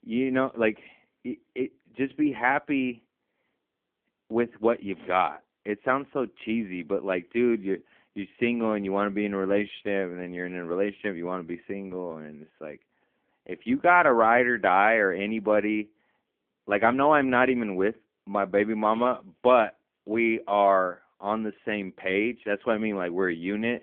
You know, like it. it just be happy with what you've got. It sounds so cheesy, but like, dude, you're you're single and you want to be in a relationship, and then you're in a relationship, you want to be single, and it's like, if you got a ride or die or anybody, like i know I'm not even with. My baby mama, but we are on the same page. That's what I mean. Like, we're a unit.